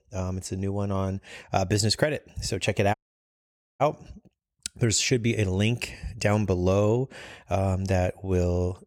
um, it's a new one on uh, business credit so check it out there should be a link down below um, that will